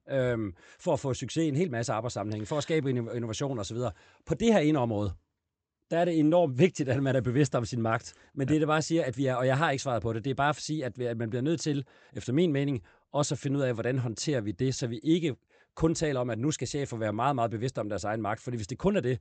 Øhm, for at få succes i en hel masse arbejdssamling, for at skabe innovation osv. På det her ene område, der er det enormt vigtigt, at man er bevidst om sin magt. Men ja. det er det bare at at vi er, og jeg har ikke svaret på det, det er bare for at sige, at man bliver nødt til, efter min mening, også at finde ud af, hvordan håndterer vi det, så vi ikke, kun taler om, at nu skal chefer være meget, meget bevidste om deres egen magt. Fordi hvis det kun er det,